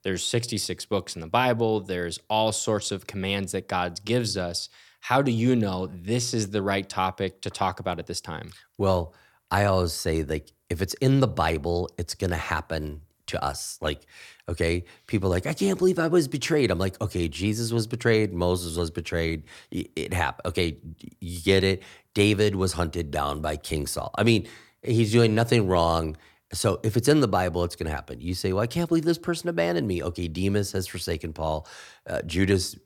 there's 66 books in the Bible, there's all sorts of commands that God gives us. How do you know this is the right topic to talk about at this time? Well, I always say, like, if it's in the Bible, it's going to happen. To us, like okay, people are like I can't believe I was betrayed. I'm like okay, Jesus was betrayed, Moses was betrayed, it happened. Okay, you get it. David was hunted down by King Saul. I mean, he's doing nothing wrong. So if it's in the Bible, it's going to happen. You say, well, I can't believe this person abandoned me. Okay, Demas has forsaken Paul. Uh, Judas